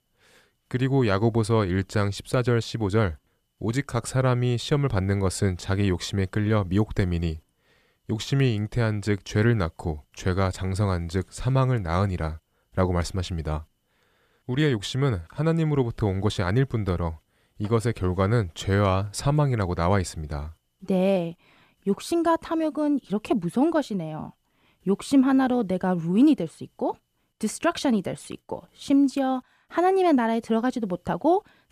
그리고 야고보서 1장 14절, 15절, 오직 각 사람이 시험을 받는 것은 자기 욕심에 끌려 미혹됨이니 욕심이 잉태한즉 죄를 낳고 죄가 장성한즉 사망을 낳으니라 라고 말씀하십니다. 우리의 욕심은 하나님으로부터 온 것이 아닐 뿐더러 이것의 결과는 죄와 사망이라고 나와 있습니다. 네, 욕심과 탐욕은 이렇게 무서운 것이네요. 욕심 하나로 내가 루인이 될수 있고 디스트럭션이 될수 있고 심지어 하나님의 나라에 들어가지도 못하고